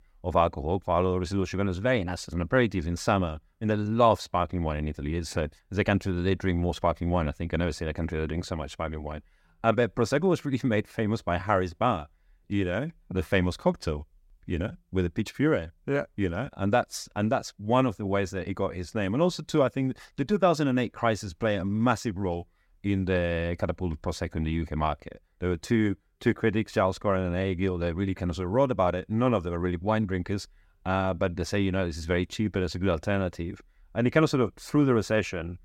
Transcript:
of alcohol, followed the residual sugar. And it was very nice as an operative in summer. And they love sparkling wine in Italy. It's a uh, country that they drink more sparkling wine. I think I never see a country that drink so much sparkling wine. Uh, but Prosecco was really made famous by Harris Bar, you know, the famous cocktail you know, with a peach puree, yeah, you know, and that's, and that's one of the ways that he got his name. And also too, I think the 2008 crisis played a massive role in the catapult of prosecco in the UK market. There were two, two critics, Charles Corrin and Gill, they really kind of, sort of wrote about it. None of them are really wine drinkers, uh, but they say, you know, this is very cheap, but it's a good alternative. And it kind of sort of, through the recession,